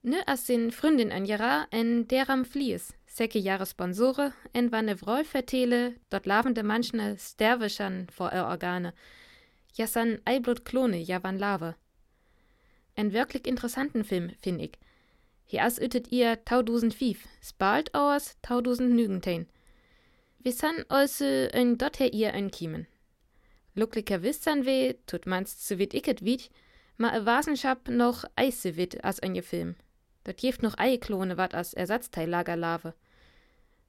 ne as sin Fründin en Jera, en deram flies. Secke Jahre Sponsore, en van de dort Wrollverteele, dort lavende manchen sterweschan vor ihr Organe. Ja san klone ja van lava. En wirklich interessanten Film, fin ich. Ja, Hier as ütet ihr taudusend fief, spalt auers taudusend nügend ein. Wie san also en dot her ihr einkiemen. Lucklicher wiss san we, tut man's zu so wit icket wit, ma a schapp noch eise wit als ein Film. Dort tief noch Ei-Klone, als as Ersatzteillagerlarve.